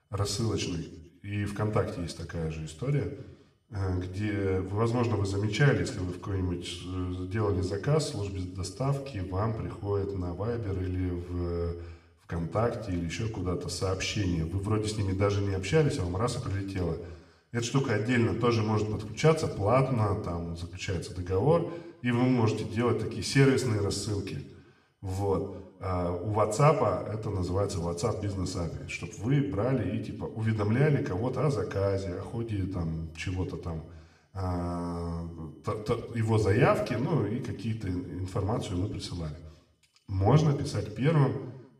рассылочный и вконтакте есть такая же история, где вы, возможно вы замечали, если вы в какой-нибудь делали заказ в службе доставки, вам приходит на Вайбер или в вконтакте или еще куда-то сообщение. Вы вроде с ними даже не общались, а вам раз и прилетело. Эта штука отдельно тоже может подключаться платно, там заключается договор, и вы можете делать такие сервисные рассылки, вот. Uh, у WhatsApp, это называется WhatsApp Business API, чтобы вы брали и типа уведомляли кого-то о заказе, о ходе там, чего-то там, uh, то, то, его заявки, ну и какие-то информацию ему присылали. Можно писать первым